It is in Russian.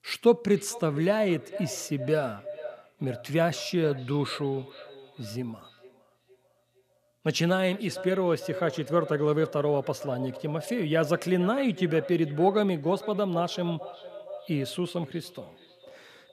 что представляет из себя мертвящая душу зима. Начинаем из первого стиха 4 главы 2 послания к Тимофею. «Я заклинаю тебя перед Богом и Господом нашим Иисусом Христом,